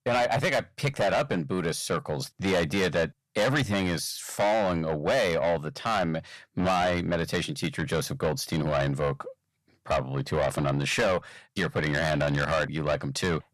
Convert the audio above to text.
and I, I think I picked that up in Buddhist circles the idea that everything is falling away all the time. My meditation teacher, Joseph Goldstein, who I invoke. Probably too often on the show. You're putting your hand on your heart. You like them too.